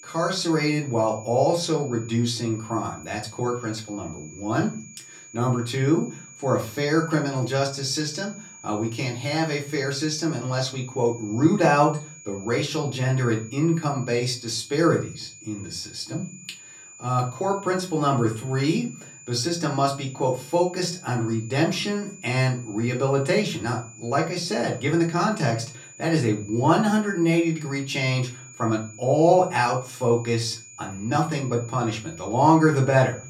while also reducing crime. That's core principle number one. Number two. For a fair criminal justice system, uh, we can't have a fair system unless we quote root out the racial, gender, and income-based disparities in the system. Uh, core principle number three: the system must be quote focused on redemption and rehabilitation. Now, like I said, given the context, that is a 180-degree change from an all-out focus on nothing but punishment. The longer, the better,